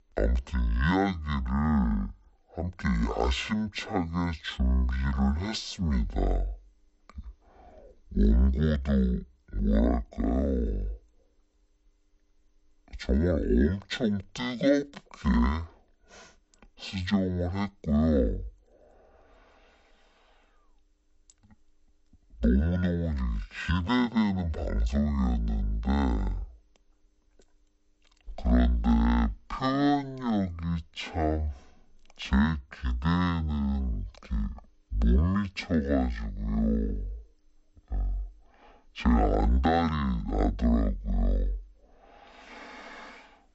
아무튼 이야기를 함께 야심차게 준비를 했습니다. 원고도 뭐랄까요? 정말 엄청 뜨겁게 수정을 했고요. 너무너무 기대되는 방송이었는데, 그런데 표현력이 참제 기대에는 이렇게 못 미쳐가지고요. 제가 안달이 나더라고요.